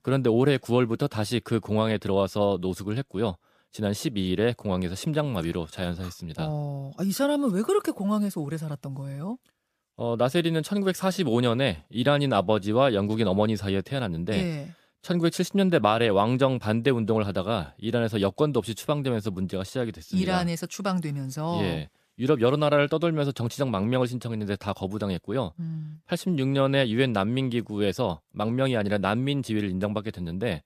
그런데 올해 9월부터 다시 그 공항에 들어와서 노숙을 했고요. 지난 12일에 공항에서 심장마비로 자연사했습니다. 어, 이 사람은 왜 그렇게 공항에서 오래 살았던 거예요? 어, 나세리는 1945년에 이란인 아버지와 영국인 어머니 사이에 태어났는데, 네. 1970년대 말에 왕정 반대 운동을 하다가 이란에서 여권도 없이 추방되면서 문제가 시작이 됐습니다. 이란에서 추방되면서. 예. 유럽 여러 나라를 떠돌면서 정치적 망명을 신청했는데 다 거부당했고요. 음. 86년에 유엔 난민기구에서 망명이 아니라 난민 지위를 인정받게 됐는데